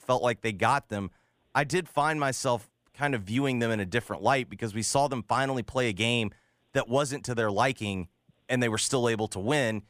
felt like they got them. I did find myself kind of viewing them in a different light because we saw them finally play a game that wasn't to their liking and they were still able to win.